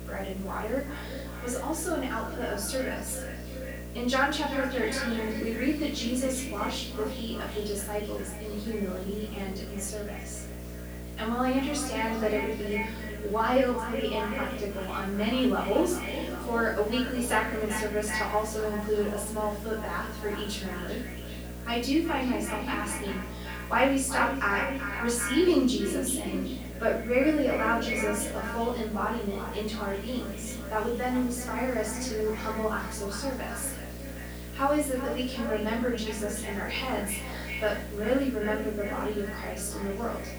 bread and water was also an output of service. In John chapter 13, we read that Jesus washed the feet of the disciples in humility and in service. And while I understand that it would be wildly impractical on many levels for a weekly sacrament service to also include a small foot bath for each member, I do find myself asking why we stop at receiving Jesus in, but rarely allow Jesus a full embodiment into our beings that would then inspire us to humble acts of service. How is it that we can remember Jesus in our heads, but rarely remember the body of Christ in the world?